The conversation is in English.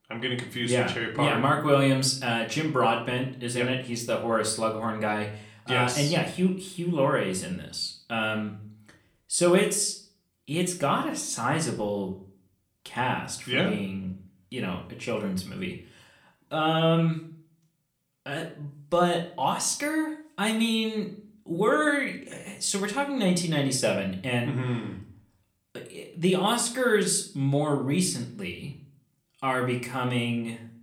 I'm getting confused yeah. with Cherry Potter. Yeah, Mark Williams, uh, Jim Broadbent is in yeah. it. He's the Horace Slughorn guy. Uh, yes, and yeah, Hugh, Hugh Laurie's in this. Um, so it's it's got a sizable cast for yeah. being, you know, a children's movie. Um, uh, but Oscar, I mean, we're so we're talking 1997, and mm-hmm. the Oscars more recently. Are becoming